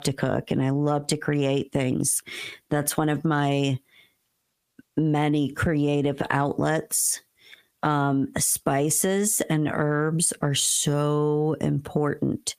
to cook and I love to create things that's one of my many creative outlets um, spices and herbs are so important